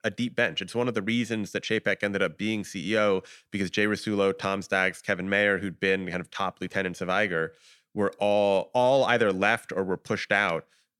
a deep bench. It's one of the reasons that Chapek ended up being CEO because Jay Rasulo, Tom Staggs, Kevin Mayer, who'd been kind of top lieutenants of Iger, were all all either left or were pushed out